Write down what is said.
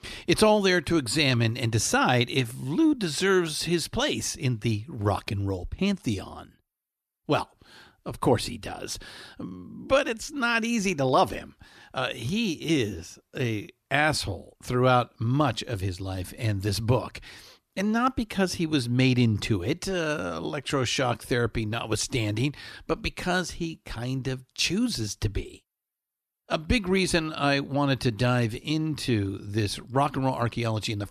It's all there to examine and decide if Lou deserves his place in the rock and roll pantheon. Well, of course he does, but it's not easy to love him. Uh, he is a asshole throughout much of his life and this book. And not because he was made into it, uh, electroshock therapy notwithstanding, but because he kind of chooses to be. A big reason I wanted to dive into this rock and roll archaeology in the